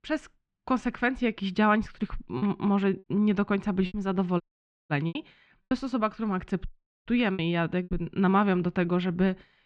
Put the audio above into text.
przez konsekwencje jakichś działań, z których m- może nie do końca byliśmy zadowoleni. To jest osoba, którą akceptujemy, i ja jakby namawiam do tego, żeby.